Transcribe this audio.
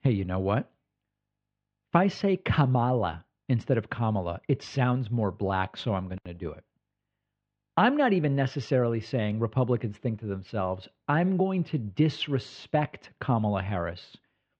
hey, you know what? If I say Kamala, Instead of Kamala, it sounds more black, so I'm gonna do it. I'm not even necessarily saying Republicans think to themselves, I'm going to disrespect Kamala Harris